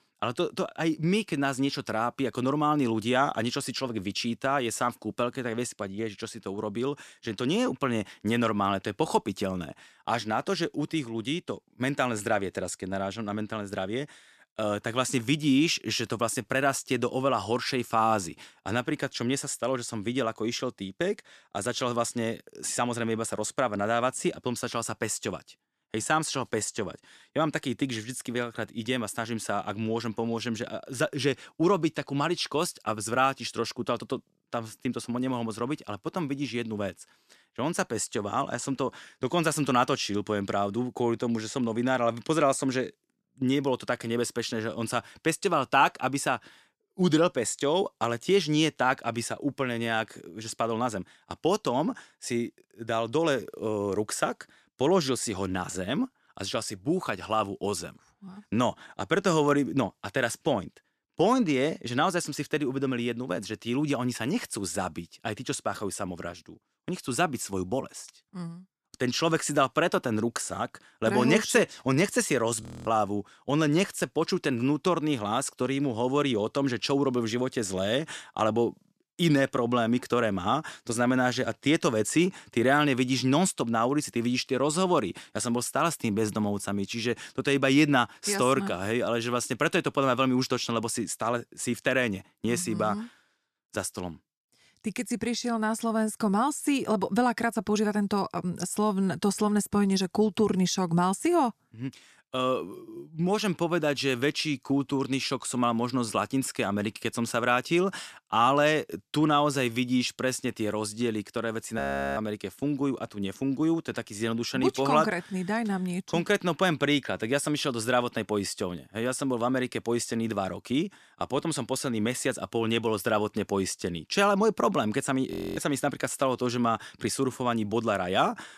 Ale to, to aj my, keď nás niečo trápi, ako normálni ľudia a niečo si človek vyčíta, je sám v kúpelke, tak vieš, padí, že čo si to urobil, že to nie je úplne nenormálne, to je pochopiteľné. Až na to, že u tých ľudí, to mentálne zdravie teraz, keď narážam na mentálne zdravie, tak vlastne vidíš, že to vlastne prerastie do oveľa horšej fázy. A napríklad, čo mne sa stalo, že som videl, ako išiel týpek a začal vlastne, samozrejme, iba sa rozprávať, nadávať si a potom sa začal sa pesťovať. Hej, sám sa začal pesťovať. Ja mám taký tyk, že vždycky veľakrát idem a snažím sa, ak môžem, pomôžem, že, že, urobiť takú maličkosť a zvrátiš trošku, to, ale toto, tam, týmto som nemohol moc robiť, ale potom vidíš jednu vec. Že on sa pesťoval, a ja som to, dokonca som to natočil, poviem pravdu, kvôli tomu, že som novinár, ale pozeral som, že nebolo to také nebezpečné, že on sa pestoval tak, aby sa udrel pesťou, ale tiež nie tak, aby sa úplne nejak, že spadol na zem. A potom si dal dole e, ruksak, položil si ho na zem a začal si búchať hlavu o zem. No, a preto hovorím, no, a teraz point. Point je, že naozaj som si vtedy uvedomil jednu vec, že tí ľudia, oni sa nechcú zabiť, aj tí, čo spáchajú samovraždu. Oni chcú zabiť svoju bolesť. Mm-hmm. Ten človek si dal preto ten ruksak, lebo on nechce, on nechce si rozbiť hlavu, on nechce počuť ten vnútorný hlas, ktorý mu hovorí o tom, že čo urobil v živote zlé, alebo iné problémy, ktoré má. To znamená, že a tieto veci ty reálne vidíš nonstop na ulici, ty vidíš tie rozhovory. Ja som bol stále s tým bezdomovcami, čiže toto je iba jedna Jasné. storka. Hej? Ale že vlastne preto je to podľa mňa veľmi užitočné, lebo si stále si v teréne, nie mm-hmm. si iba za stolom. Ty, keď si prišiel na Slovensko, mal si... Lebo veľakrát sa používa tento, um, slovn, to slovné spojenie, že kultúrny šok. Mal si ho? Mm. Uh, môžem povedať, že väčší kultúrny šok som mal možnosť z Latinskej Ameriky, keď som sa vrátil, ale tu naozaj vidíš presne tie rozdiely, ktoré veci napríklad Amerike fungujú a tu nefungujú. To je taký zjednodušený Buď pohľad. konkrétny, daj nám niečo. Konkrétno poviem príklad. Tak ja som išiel do zdravotnej poisťovne. Ja som bol v Amerike poistený dva roky a potom som posledný mesiac a pol nebol zdravotne poistený. Čo je ale môj problém, keď sa mi, keď sa mi napríklad stalo to, že ma pri surfovaní bodla raja